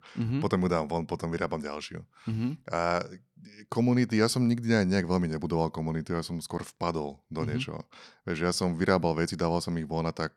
potom ju dám von, potom vyrábam ďalšiu. Uh-huh. A komunity, ja som nikdy nejak veľmi nebudoval komunity, ja som skôr vpadol do uh-huh. niečoho. Ja som vyrábal veci, dával som ich von a tak